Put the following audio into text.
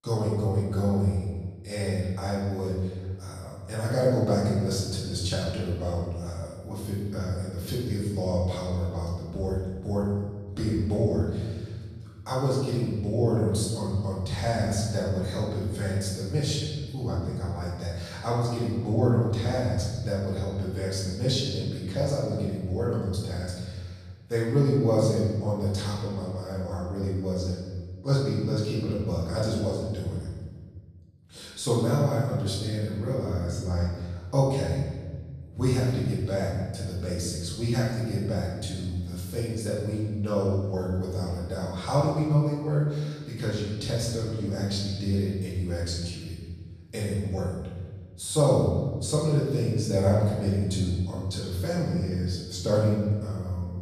going, going, going. And I would uh, and I got to go back and listen to this chapter about uh, what uh, in the 50th law of power about the board board being bored. I was getting bored on on on tasks that would help advance the mission. Oh, I think I like that. I was getting bored on tasks that would help advance the mission. And because I was getting bored on those tasks, they really wasn't on the top of my mind or I really wasn't. Let's be let's keep it a buck. I just wasn't doing it so now i understand and realize like okay we have to get back to the basics we have to get back to the things that we know work without a doubt how do we know they work because you test them you actually did it and you execute it and it worked so some of the things that i'm committing to uh, to the family is starting um,